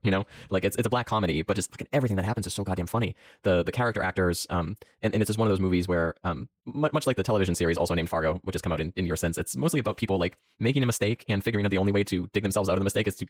you know? Like it's it's a black comedy, but just fucking everything that happens is so goddamn funny. The the character actors, um and, and it's just one of those movies where um much like the television series also named Fargo, which has come out in, in years since, it's mostly about people like making a mistake and figuring out the only way to dig themselves out of the mistake is to